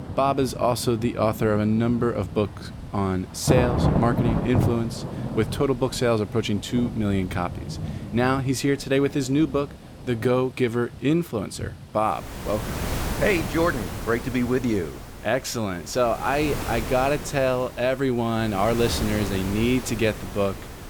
Bob is also the author of a number of books on sales, marketing, influence, with total book sales approaching 2 million copies. Now he's here today with his new book the go giver influencer bob welcome hey jordan great to be with you excellent so i i got to tell everyone our listeners they need to get the book